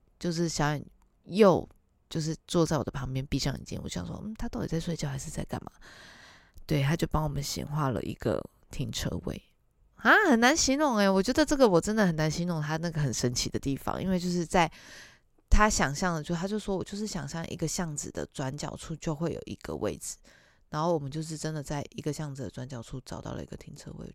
就是小远又就是坐在我的旁边，闭上眼睛。我想说，嗯，他到底在睡觉还是在干嘛？对，他就帮我们闲化了一个停车位啊，很难形容哎、欸，我觉得这个我真的很难形容他那个很神奇的地方，因为就是在他想象的，就他就说我就是想象一个巷子的转角处就会有一个位置。然后我们就是真的在一个巷子的转角处找到了一个停车位